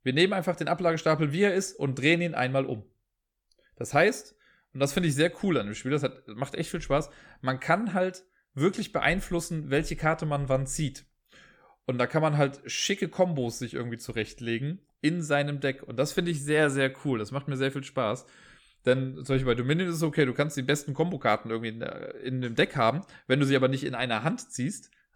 Wir nehmen einfach den Ablagestapel, wie er ist, und drehen ihn einmal um. Das heißt, und das finde ich sehr cool an dem Spiel, das hat, macht echt viel Spaß, man kann halt wirklich beeinflussen, welche Karte man wann zieht. Und da kann man halt schicke Kombos sich irgendwie zurechtlegen in seinem Deck. Und das finde ich sehr, sehr cool. Das macht mir sehr viel Spaß. Denn zum Beispiel bei Dominion ist es okay, du kannst die besten Kombo-Karten irgendwie in, in dem Deck haben, wenn du sie aber nicht in einer Hand ziehst,